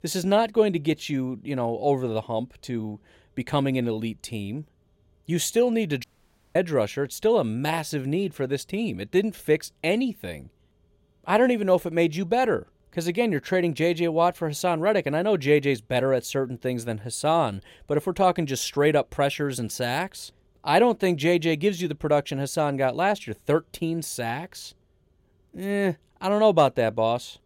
This is not going to get you, you know, over the hump to becoming an elite team. You still need to draft edge rusher. It's still a massive need for this team. It didn't fix anything. I don't even know if it made you better. Because again, you're trading JJ Watt for Hassan Reddick, and I know JJ's better at certain things than Hassan, but if we're talking just straight up pressures and sacks, I don't think JJ gives you the production Hassan got last year. Thirteen sacks. Eh, I don't know about that, boss.